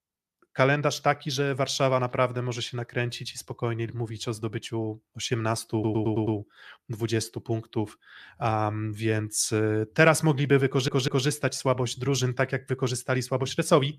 kalendarz taki, że Warszawa naprawdę może się nakręcić i spokojnie mówić o zdobyciu 18-20 punktów, um, więc teraz mogliby wykorzystać słabość drużyn tak jak wykorzystali słabość Resowi,